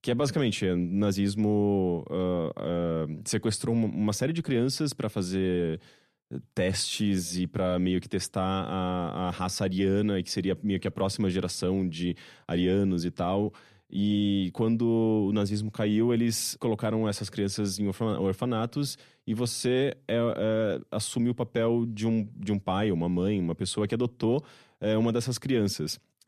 Que é basicamente: é, nazismo uh, uh, sequestrou uma série de crianças para fazer testes e para meio que testar a, a raça ariana e que seria meio que a próxima geração de arianos e tal e quando o nazismo caiu eles colocaram essas crianças em orf- orfanatos e você é, é, assume o papel de um de um pai uma mãe uma pessoa que adotou é, uma dessas crianças